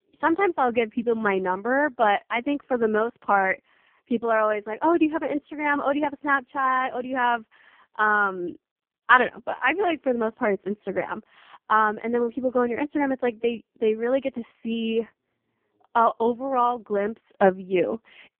Sometimes I'll give people my number, but I think for the most part, people are always like oh do you have an instagram oh do you have a snapchat oh do you have um, i don't know but i feel like for the most part it's instagram um, and then when people go on your instagram it's like they, they really get to see a overall glimpse of you